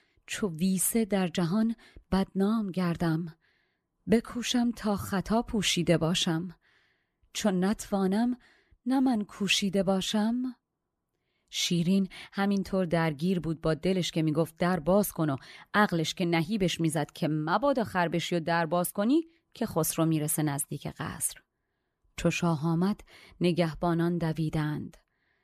چو ویسه در جهان بدنام گردم بکوشم تا خطا پوشیده باشم چو نتوانم نه من کوشیده باشم شیرین همینطور درگیر بود با دلش که میگفت در باز کن و که نهیبش میزد که مبادا خربشی و در باز کنی که خسرو میرسه نزدیک قصر چو آمد نگهبانان دویدند